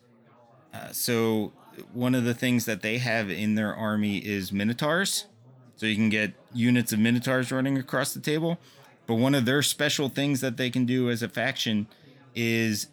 so one of the things that they have in their army is Minotaurs. So you can get units of Minotaurs running across the table. But one of their special things that they can do as a faction is.